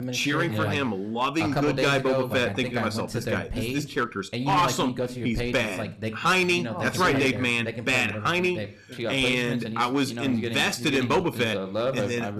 Cheering for him, loving good guy Boba Fett, thinking to myself, this guy, this this character is awesome. He's bad Heine. Oh, That's sweet. right, Dave man, Bad Heine. And I was invested in Boba Fett. And then